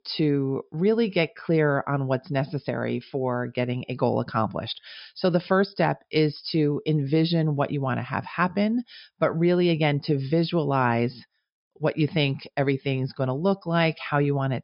to really get clear on what's necessary for getting a goal accomplished. So, the first step is to envision what you want to have happen, but really, again, to visualize. What you think everything's going to look like, how you want it